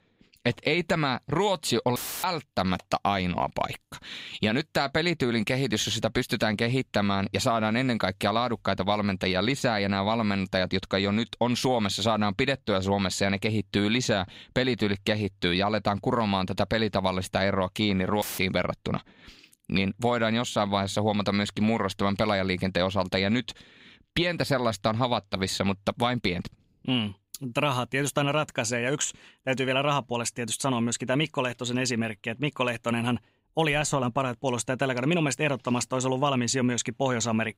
että ei tämä Ruotsi ole välttämättä ainoa paikka. Ja nyt tämä pelityylin kehitys, jos sitä pystytään kehittämään ja saadaan ennen kaikkea laadukkaita valmentajia lisää ja nämä valmentajat, jotka jo nyt on Suomessa, saadaan pidettyä Suomessa ja ne kehittyy lisää, pelityylit kehittyy ja aletaan kuromaan tätä pelitavallista eroa kiinni Ruotsiin verrattuna niin voidaan jossain vaiheessa huomata myöskin murrostavan pelaajaliikenteen osalta. Ja nyt pientä sellaista on havattavissa, mutta vain pientä. Mm. Raha tietysti aina ratkaisee. Ja yksi täytyy vielä rahapuolesta tietysti sanoa myöskin tämä Mikko Lehtosen esimerkki. Että Mikko Lehtonenhan oli SOLan parhaat puolustajat tällä kertaa. Minun mielestä ehdottomasti olisi ollut valmis jo myöskin